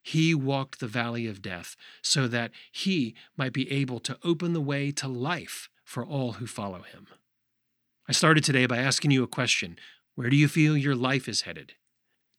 He walked the valley of death so that he might be able to open the way to life for all who follow him. I started today by asking you a question Where do you feel your life is headed?